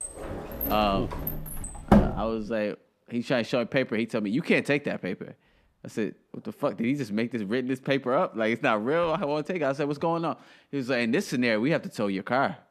Um, Oof. Uh, I was like, he trying to show a paper, he told me you can't take that paper. I said, what the fuck? Did he just make this, written this paper up? Like, it's not real. I want to take it. I said, what's going on? He was like, in this scenario, we have to tow your car.